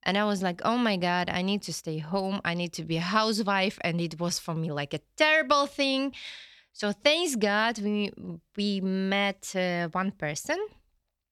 And I was like, oh my god, I need to stay home, I need to be a housewife and it was for me like a terrible thing. So thank's god we we met uh, one person